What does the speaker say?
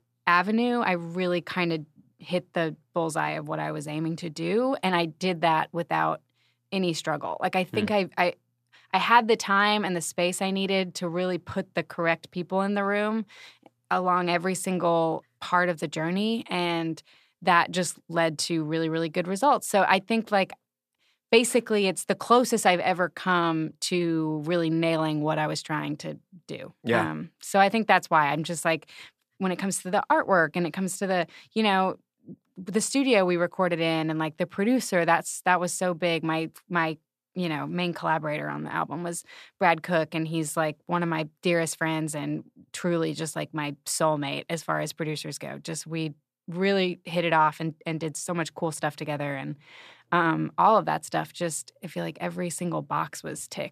avenue i really kind of hit the bullseye of what i was aiming to do and i did that without any struggle like i think mm-hmm. I, I i had the time and the space i needed to really put the correct people in the room Along every single part of the journey, and that just led to really, really good results. So, I think, like, basically, it's the closest I've ever come to really nailing what I was trying to do. Yeah. Um, so, I think that's why I'm just like, when it comes to the artwork and it comes to the, you know, the studio we recorded in, and like the producer, that's that was so big. My, my, you know main collaborator on the album was brad cook and he's like one of my dearest friends and truly just like my soulmate as far as producers go just we really hit it off and and did so much cool stuff together and um, all of that stuff just i feel like every single box was